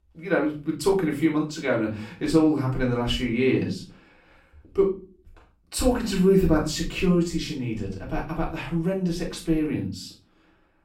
you know we're talking a few months ago and it's all happened in the last few years but talking to Ruth about the security she needed about about the horrendous experience